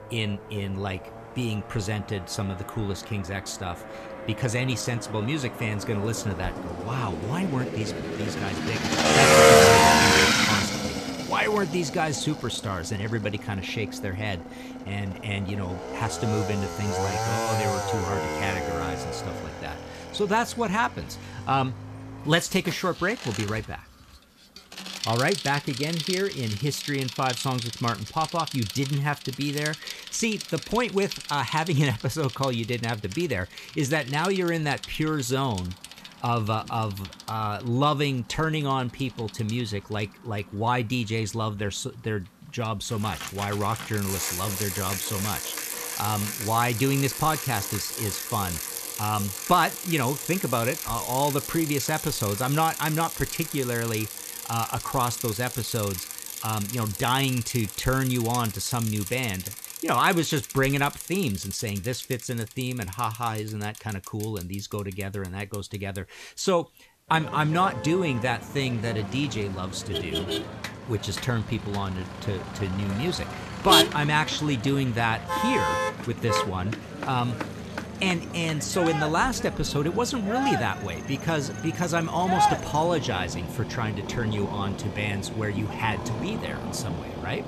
in in like being presented some of the coolest Kings X stuff because any sensible music fan is going to listen to that and go, wow, why weren't these these guys bigger? That's the thing you hear about King's Act constantly. Why weren't these guys superstars? And everybody kind of shakes their head and and you know has to move into things like, oh, they were too hard to categorize and stuff like that. So that's what happens. Um, let's take a short break. We'll be right back. All right. Back again here in history and five songs with Martin Popoff. You didn't have to be there. See, the point with uh, having an episode called you didn't have to be there is that now you're in that pure zone. Of uh, of uh, loving turning on people to music like like why DJs love their their job so much why rock journalists love their job so much um, why doing this podcast is is fun um, but you know think about it uh, all the previous episodes I'm not I'm not particularly uh, across those episodes. Um, you know, dying to turn you on to some new band. You know, I was just bringing up themes and saying this fits in a theme, and ha ha, isn't that kind of cool? And these go together, and that goes together. So I'm I'm not doing that thing that a DJ loves to do, which is turn people on to to, to new music. But I'm actually doing that here with this one. Um, and and so in the last episode it wasn't really that way because because I'm almost apologizing for trying to turn you on to bands where you had to be there in some way right